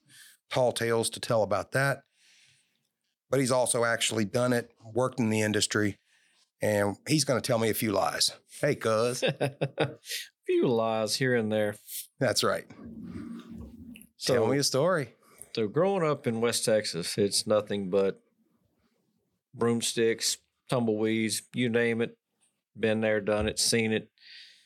tall tales to tell about that. But he's also actually done it, worked in the industry, and he's going to tell me a few lies. Hey, cuz. A few lies here and there. That's right. Tell me a story. So, growing up in West Texas, it's nothing but broomsticks, tumbleweeds, you name it. Been there, done it, seen it,